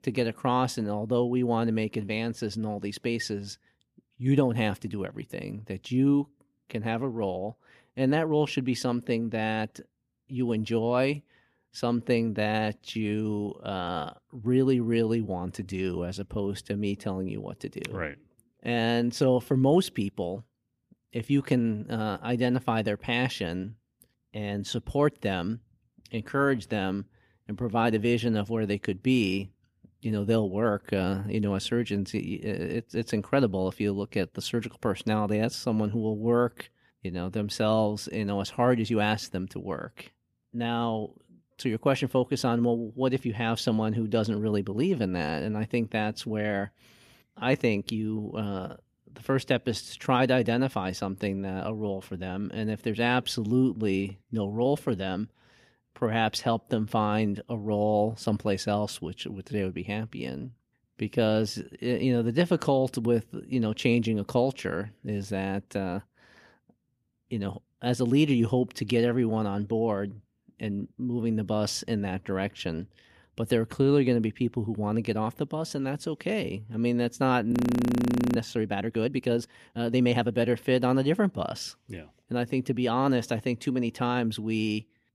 to get across and although we want to make advances in all these spaces, you don't have to do everything that you can have a role, and that role should be something that you enjoy, something that you uh, really, really want to do, as opposed to me telling you what to do. Right. And so, for most people, if you can uh, identify their passion and support them, encourage them, and provide a vision of where they could be. You know they'll work. Uh, you know a surgeon's it's, it's incredible if you look at the surgical personality. That's someone who will work. You know themselves. You know as hard as you ask them to work. Now to so your question, focus on well, what if you have someone who doesn't really believe in that? And I think that's where I think you uh, the first step is to try to identify something that, a role for them. And if there's absolutely no role for them perhaps help them find a role someplace else which, which they would be happy in because you know the difficult with you know changing a culture is that uh, you know as a leader, you hope to get everyone on board and moving the bus in that direction. but there are clearly going to be people who want to get off the bus and that's okay. I mean that's not necessarily bad or good because uh, they may have a better fit on a different bus yeah and I think to be honest, I think too many times we